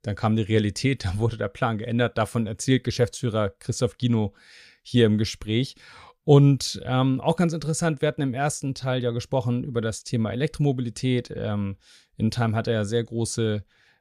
dann kam die Realität. Da wurde der Plan geändert. Davon erzählt Geschäftsführer Christoph Gino hier im Gespräch. Und ähm, auch ganz interessant, wir hatten im ersten Teil ja gesprochen über das Thema Elektromobilität. Ähm, in Time hat er ja sehr große.